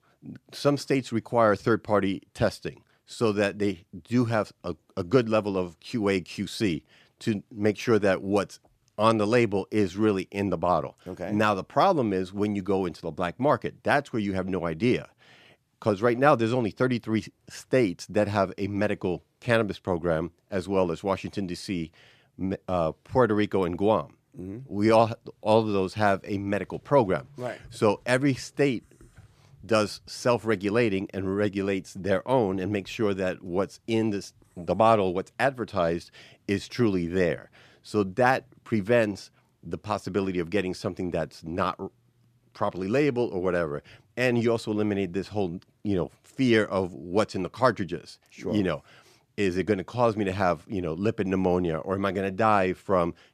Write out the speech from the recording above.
some states require third party testing so that they do have a a good level of QA QC to make sure that what's on the label is really in the bottle. Okay. Now the problem is when you go into the black market. That's where you have no idea, because right now there's only 33 states that have a medical cannabis program, as well as Washington DC. Uh, Puerto Rico and Guam, mm-hmm. we all all of those have a medical program. Right. So every state does self regulating and regulates their own and makes sure that what's in this, the the bottle, what's advertised, is truly there. So that prevents the possibility of getting something that's not r- properly labeled or whatever. And you also eliminate this whole you know fear of what's in the cartridges. Sure. You know is it going to cause me to have you know, lipid pneumonia or am I going to die from